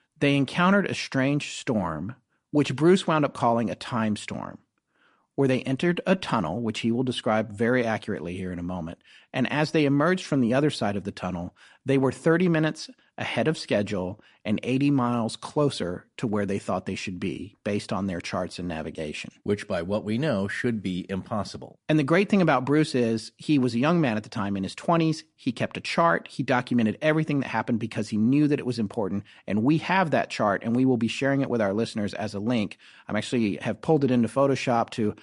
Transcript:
they encountered a strange storm, which Bruce wound up calling a time storm, where they entered a tunnel, which he will describe very accurately here in a moment. And as they emerged from the other side of the tunnel, they were 30 minutes ahead of schedule, and 80 miles closer to where they thought they should be based on their charts and navigation. Which by what we know should be impossible. And the great thing about Bruce is he was a young man at the time in his twenties. He kept a chart, he documented everything that happened because he knew that it was important. And we have that chart and we will be sharing it with our listeners as a link. I'm actually have pulled it into Photoshop to